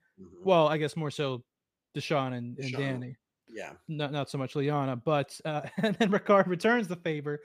Well, I guess more so Deshaun and, and Deshaun. Danny. Yeah. Not not so much Liana, but uh, and then Ricard returns the favor